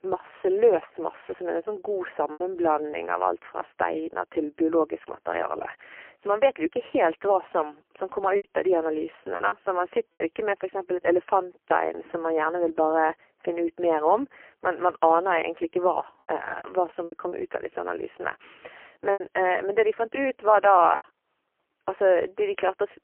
masse, Løs masse, som er en sånn god sammenblanding av alt fra steiner til biologisk materiale. Så Man vet jo ikke helt hva som, som kommer ut av de analysene. da. Så Man sitter jo ikke med f.eks. et elefantbein som man gjerne vil bare finne ut mer om. Men Man aner egentlig ikke hva, eh, hva som vil komme ut av disse analysene. Men, eh, men det de fant ut, var da Altså, de de klarte å